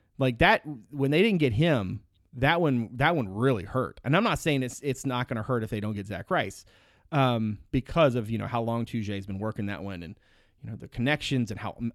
Like that when they didn't get him, that one, that one really hurt. And I'm not saying it's it's not going to hurt if they don't get Zach Rice, um, because of you know how long j has been working that one and you know the connections and how